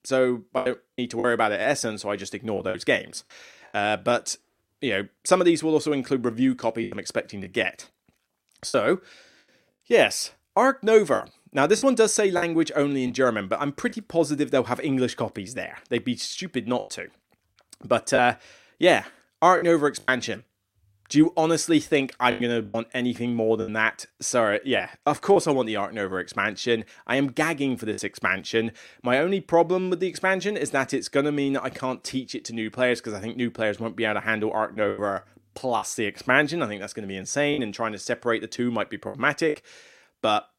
so i don't need to worry about it Essence. so i just ignore those games uh, but you know some of these will also include review copies i'm expecting to get so yes arc nova now this one does say language only in german but i'm pretty positive they'll have english copies there they'd be stupid not to but uh, yeah arc nova expansion do you honestly think I'm going to want anything more than that? So, yeah, of course I want the Ark Nova expansion. I am gagging for this expansion. My only problem with the expansion is that it's going to mean that I can't teach it to new players because I think new players won't be able to handle Ark Nova plus the expansion. I think that's going to be insane, and trying to separate the two might be problematic. But